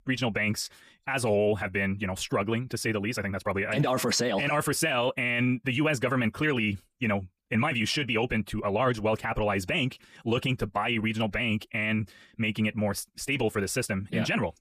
regional banks? As a whole, have been you know struggling to say the least. I think that's probably it. and are for sale and are for sale. And the U.S. government clearly, you know, in my view, should be open to a large, well-capitalized bank looking to buy a regional bank and making it more s- stable for the system yeah. in general.